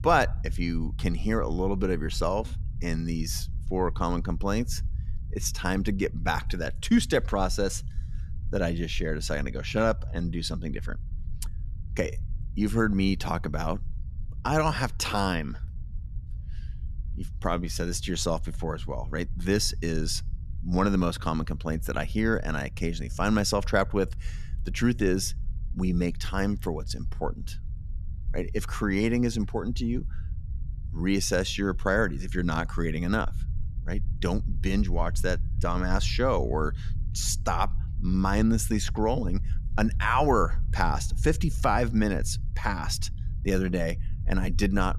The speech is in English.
but if you can hear a little bit of yourself in these four common complaints it's time to get back to that two step process that i just shared a second ago shut up and do something different okay You've heard me talk about, I don't have time. You've probably said this to yourself before as well, right? This is one of the most common complaints that I hear and I occasionally find myself trapped with. The truth is, we make time for what's important, right? If creating is important to you, reassess your priorities if you're not creating enough, right? Don't binge watch that dumbass show or stop mindlessly scrolling. An hour passed, 55 minutes passed the other day, and I did not